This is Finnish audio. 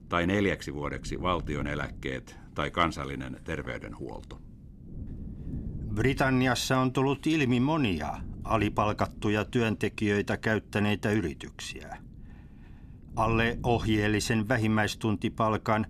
tai neljäksi vuodeksi valtion eläkkeet tai kansallinen terveydenhuolto. Britanniassa on tullut ilmi monia alipalkattuja työntekijöitä käyttäneitä yrityksiä alle ohjeellisen vähimmäistuntipalkan